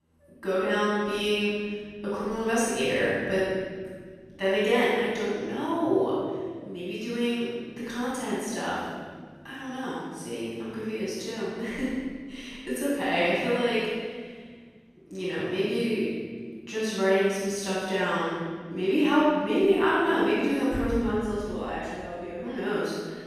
go down being. A criminal investigator, but then again, I don't know. Maybe doing the content stuff, I don't know. See, I'm confused too. it's okay, I feel like you know, maybe just writing some stuff down, maybe help, maybe I don't know, maybe doing a pros and cons list will actually help you. Who knows?